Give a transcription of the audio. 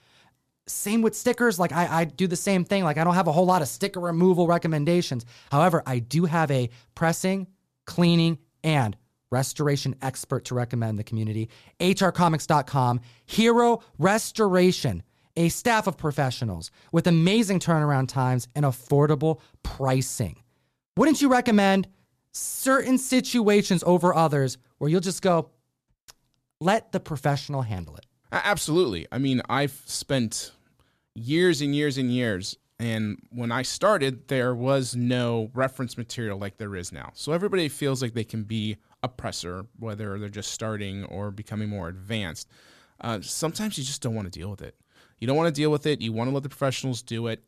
Same with stickers. Like, I, I do the same thing. Like, I don't have a whole lot of sticker removal recommendations. However, I do have a pressing, cleaning, and restoration expert to recommend the community. HRComics.com, Hero Restoration, a staff of professionals with amazing turnaround times and affordable pricing. Wouldn't you recommend? certain situations over others where you'll just go let the professional handle it. Absolutely. I mean, I've spent years and years and years and when I started there was no reference material like there is now. So everybody feels like they can be a presser whether they're just starting or becoming more advanced. Uh, sometimes you just don't want to deal with it. You don't want to deal with it. You want to let the professionals do it